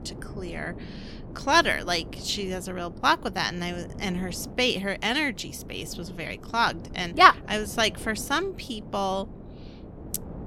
to clear clutter like she has a real block with that and i was, and her space her energy space was very clogged and yeah i was like for some people